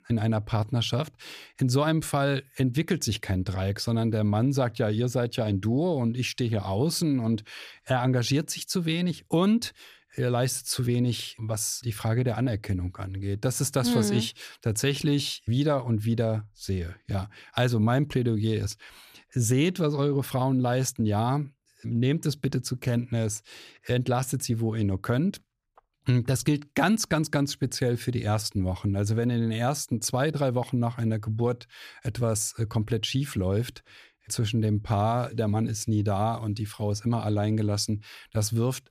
in einer Partnerschaft? In so einem Fall entwickelt sich kein Dreieck, sondern der Mann sagt ja, ihr seid ja ein Duo und ich stehe hier außen und er engagiert sich zu wenig und. Er leistet zu wenig, was die Frage der Anerkennung angeht. Das ist das, mhm. was ich tatsächlich wieder und wieder sehe. Ja, also mein Plädoyer ist: Seht, was eure Frauen leisten. Ja, nehmt es bitte zur Kenntnis. Entlastet sie, wo ihr nur könnt. Das gilt ganz, ganz, ganz speziell für die ersten Wochen. Also, wenn in den ersten zwei, drei Wochen nach einer Geburt etwas komplett schief läuft, zwischen dem Paar, der Mann ist nie da und die Frau ist immer allein gelassen, das wirft